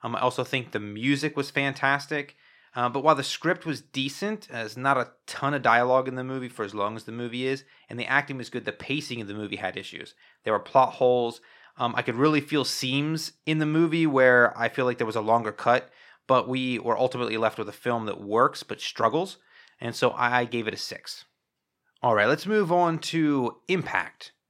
Um, I also think the music was fantastic. Uh, but while the script was decent, uh, there's not a ton of dialogue in the movie for as long as the movie is, and the acting was good, the pacing of the movie had issues. There were plot holes. Um, I could really feel seams in the movie where I feel like there was a longer cut, but we were ultimately left with a film that works but struggles. And so I gave it a six. All right, let's move on to Impact.